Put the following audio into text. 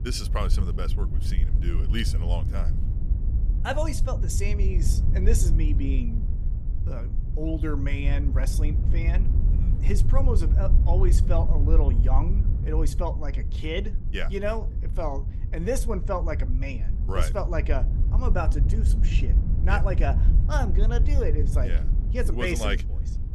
this is probably some of the best work we've seen him do at least in a long time. I've always felt that Sammy's, and this is me being. A older man wrestling fan, mm-hmm. his promos have always felt a little young. It always felt like a kid. Yeah, you know, it felt, and this one felt like a man. Right, this felt like a, I'm about to do some shit. Not yeah. like a, oh, I'm gonna do it. It's like yeah. he has a basic